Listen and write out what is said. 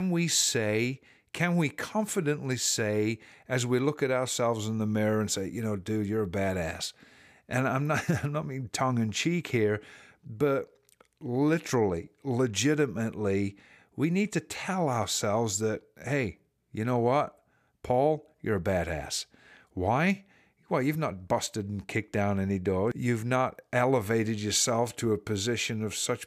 we say, can we confidently say as we look at ourselves in the mirror and say, you know, dude, you're a badass? and i'm not, i'm not being tongue-in-cheek here, but literally, legitimately, we need to tell ourselves that, hey, you know what? paul you're a badass why why well, you've not busted and kicked down any doors you've not elevated yourself to a position of such